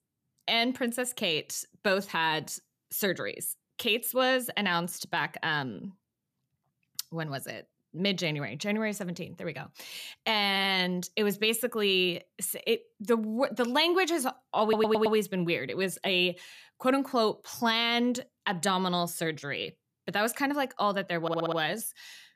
And Princess Kate both had surgeries. Kate's was announced back um, when was it? Mid January, January seventeenth. There we go. And it was basically it, the the language has always been weird. It was a quote unquote planned abdominal surgery, but that was kind of like all that there was.